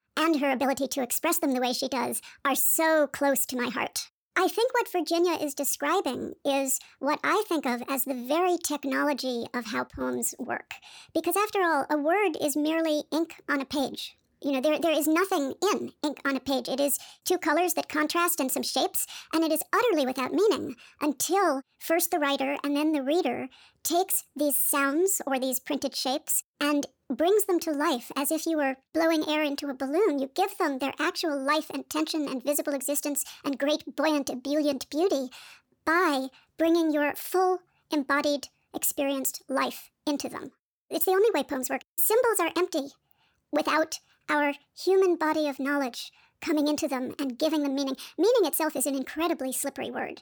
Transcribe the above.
and her ability to express them the way she does are so close to my heart. I think what Virginia is describing is what I think of as the very technology of how poems work. Because after all, a word is merely ink on a page. You know, there, there is nothing in ink on a page. It is two colors that contrast and some shapes, and it is utterly without meaning until first the writer and then the reader takes these sounds or these printed shapes and Brings them to life as if you were blowing air into a balloon. You give them their actual life and tension and visible existence and great buoyant ebullient beauty by bringing your full embodied experienced life into them. It's the only way poems work. Symbols are empty without our human body of knowledge. Coming into them and giving them meaning. Meaning itself is an incredibly slippery word.